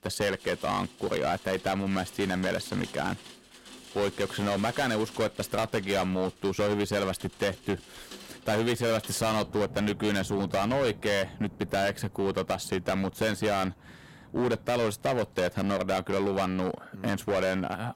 selkeitä ankkuria, että ei tämä mun mielestä siinä mielessä mikään poikkeuksena on. Mäkään en usko, että strategia muuttuu, se on hyvin selvästi tehty, tai hyvin selvästi sanottu, että nykyinen suunta on oikea, nyt pitää eksekuutata sitä, mutta sen sijaan uudet taloudelliset tavoitteethan Nordea on kyllä luvannut mm. ensi vuoden